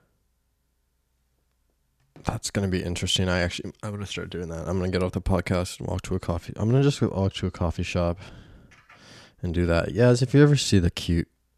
that's going to be interesting. I actually, I'm going to start doing that. I'm going to get off the podcast and walk to a coffee. I'm going to just go walk to a coffee shop and do that. Yes, yeah, if you ever see the cute.